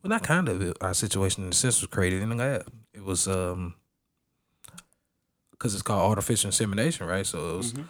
well, not kind of, our situation in a sense was created in the lab. It was, because um, it's called artificial insemination, right? So it was